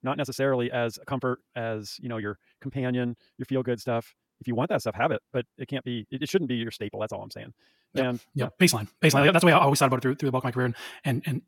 Not necessarily as comfort as you know your companion, your feel good stuff. If you want that stuff, have it. But it can't be. It, it shouldn't be your staple. That's all I'm saying. Yep. And yep. yeah, baseline, baseline. Like, that's the way I, I always thought about it through, through the bulk of my career, and and and